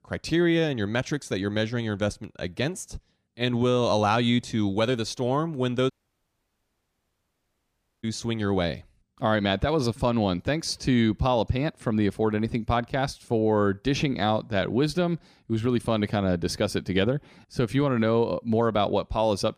criteria and your metrics that you're measuring your investment against, and will allow you to weather the storm when those swing your way. All right, Matt, that was a fun one. Thanks to Paula Pant from the Afford Anything podcast for dishing out that wisdom. It was really fun to kind of discuss it together. So if you want to know more about what Paula's up